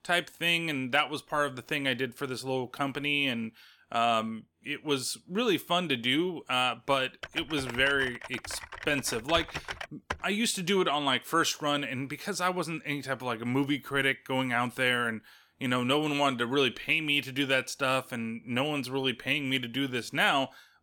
type thing and that was part of the thing I did for this little company and um it was really fun to do uh but it was very expensive like I used to do it on like first run and because I wasn't any type of like a movie critic going out there and you know no one wanted to really pay me to do that stuff and no one's really paying me to do this now